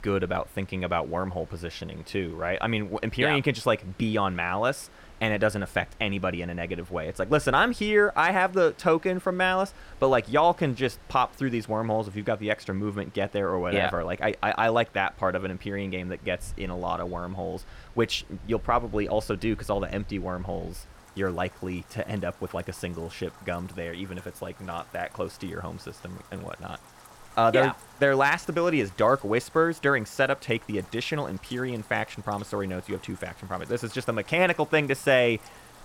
good about thinking about wormhole positioning too, right? I mean Empyrean yeah. can just like be on malice and it doesn't affect anybody in a negative way. It's like, listen, I'm here, I have the token from malice, but like y'all can just pop through these wormholes if you've got the extra movement, get there or whatever. Yeah. Like I, I like that part of an Empyrean game that gets in a lot of wormholes, which you'll probably also do because all the empty wormholes you're likely to end up with like a single ship gummed there, even if it's like not that close to your home system and whatnot. Uh, their, yeah. their last ability is Dark Whispers. During setup, take the additional Empyrean faction promissory notes. You have two faction promissory This is just a mechanical thing to say